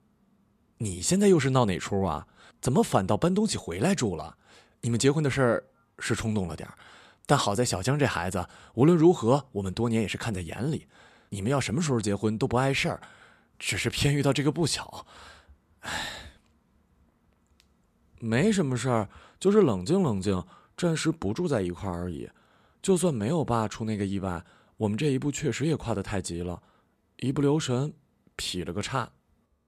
你现在又是闹哪出啊？怎么反倒搬东西回来住了？你们结婚的事儿是冲动了点儿。但好在小江这孩子，无论如何，我们多年也是看在眼里。你们要什么时候结婚都不碍事儿，只是偏遇到这个不巧。唉没什么事儿，就是冷静冷静，暂时不住在一块儿而已。就算没有爸出那个意外，我们这一步确实也跨得太急了，一不留神劈了个叉